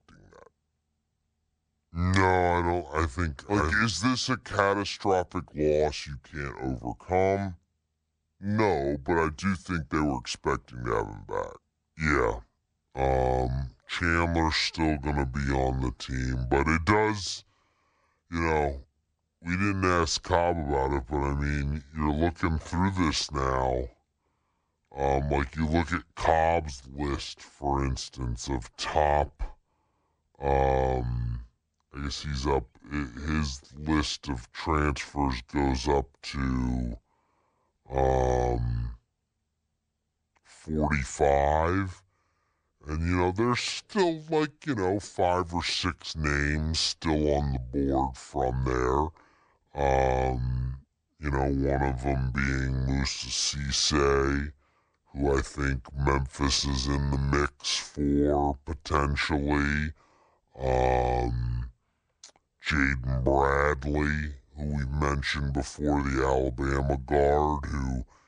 that. No, I don't. I think like I th- is this a catastrophic loss you can't overcome? No, but I do think they were expecting to have him back. Yeah, um, Chandler's still going to be on the team, but it does. You know, we didn't ask Cobb about it, but I mean, you are looking through this now, um, like you look at Cobb's list, for instance, of top um i guess he's up his list of transfers goes up to um 45 and you know there's still like you know five or six names still on the board from there um you know one of them being Musa Cissé, who i think Memphis is in the mix for potentially um Jaden Bradley who we've mentioned before the Alabama guard who